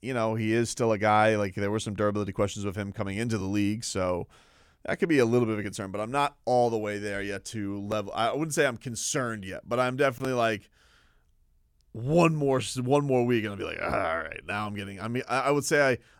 you know he is still a guy like there were some durability questions with him coming into the league, so that could be a little bit of a concern. But I'm not all the way there yet to level. I wouldn't say I'm concerned yet, but I'm definitely like one more one more week and I'll be like all right now I'm getting I mean I, I would say I